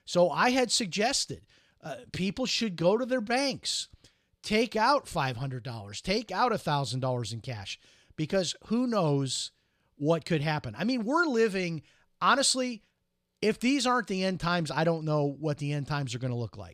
So I had suggested uh, people should go to their banks, take out $500, take out $1,000 in cash, because who knows what could happen. I mean, we're living, honestly, if these aren't the end times, I don't know what the end times are going to look